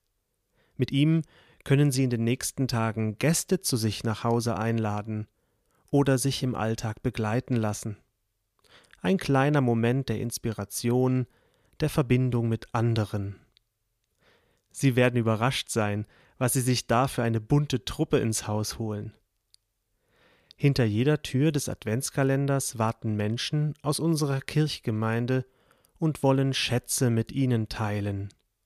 Mit ihm können Sie in den nächsten Tagen Gäste zu sich nach Hause einladen oder sich im Alltag begleiten lassen. Ein kleiner Moment der Inspiration, der Verbindung mit anderen. Sie werden überrascht sein, was Sie sich da für eine bunte Truppe ins Haus holen. Hinter jeder Tür des Adventskalenders warten Menschen aus unserer Kirchgemeinde, und wollen Schätze mit Ihnen teilen.